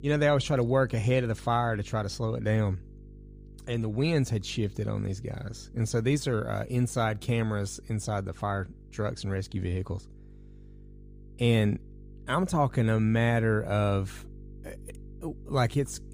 you know, they always try to work ahead of the fire to try to slow it down. And the winds had shifted on these guys. And so these are uh, inside cameras inside the fire trucks and rescue vehicles. And I'm talking a matter of. Uh, like it's